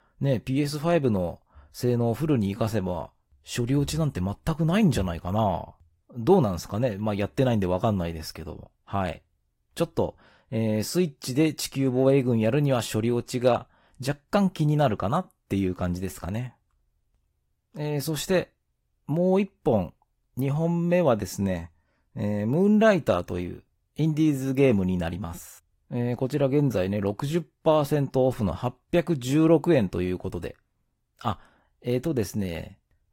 ね、PS5 の性能をフルに活かせば、処理落ちなんて全くないんじゃないかな。どうなんすかねまあやってないんでわかんないですけども。はい。ちょっと、えー、スイッチで地球防衛軍やるには処理落ちが若干気になるかなっていう感じですかね。えー、そして、もう一本、二本目はですね、えー、ムーンライターというインディーズゲームになります。えー、こちら現在ね、60%オフの816円ということで。あ、えっ、ー、とですね、